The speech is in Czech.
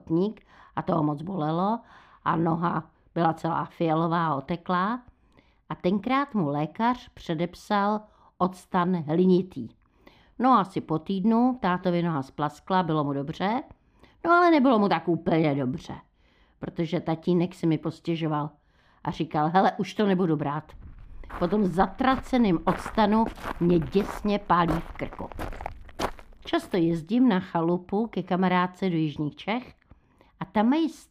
a toho moc bolelo a noha byla celá fialová a oteklá. A tenkrát mu lékař předepsal odstan hlinitý. No asi po týdnu táto noha splaskla, bylo mu dobře. No ale nebylo mu tak úplně dobře, protože tatínek se mi postěžoval a říkal, hele, už to nebudu brát. Potom zatraceným odstanu mě děsně pálí v krku. Často jezdím na chalupu ke kamarádce do Jižních Čech a tam mají